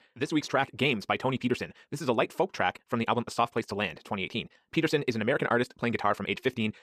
This week's track, Games by Tony Peterson. This is a light folk track from the album A Soft Place to Land 2018. Peterson is an American artist playing guitar from age 15